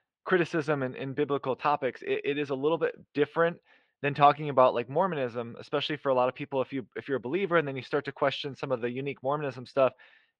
criticism and, and biblical topics, it, it is a little bit different. Talking about like Mormonism, especially for a lot of people, if you if you're a believer, and then you start to question some of the unique Mormonism stuff,